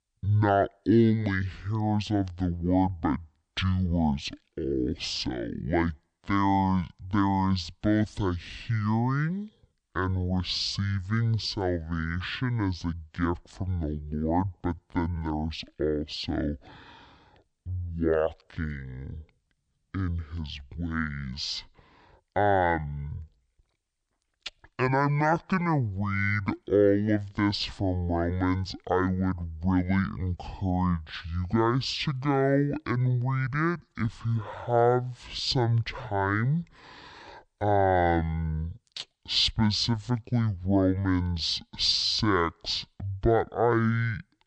not only hearers of the word but doers also like there there is both a hearing and receiving salvation as a gift from the lord but then there's also walking in his ways um and I'm not going to read all of this from Romans. I would really encourage you guys to go and read it if you have some time, um, specifically Romans 6. But I,